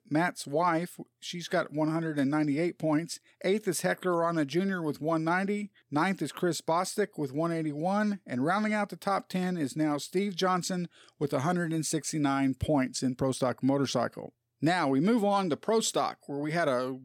Matt's wife. She's got 198 points. Eighth is Hector Rana Jr. with 190. Ninth is Chris Bostick with 181. And rounding out the top 10 is now Steve Johnson with 169 points in Pro Stock Motorcycle. Now we move on to Pro Stock, where we had a